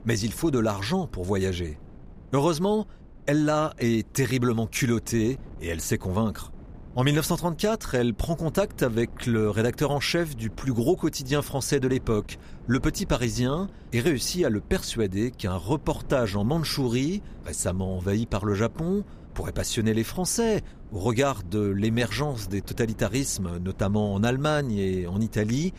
Mais il faut de l'argent pour voyager. Heureusement, elle-là est terriblement culottée et elle sait convaincre. En 1934, elle prend contact avec le rédacteur en chef du plus gros quotidien français de l'époque, Le Petit Parisien, et réussit à le persuader qu'un reportage en Mandchourie, récemment envahi par le Japon, pourrait passionner les Français au regard de l'émergence des totalitarismes, notamment en Allemagne et en Italie,